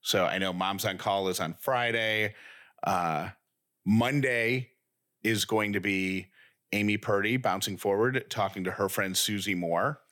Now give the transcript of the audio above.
So I know Mom's on call is on Friday, uh, Monday. Is going to be Amy Purdy bouncing forward, talking to her friend Susie Moore.